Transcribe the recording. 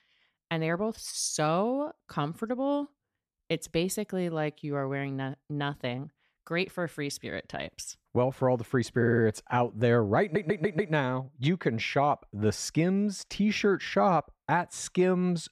And they're both so comfortable. It's basically like you are wearing no- nothing. Great for free spirit types. Well, for all the free spirits out there right now, you can shop the Skims T shirt shop at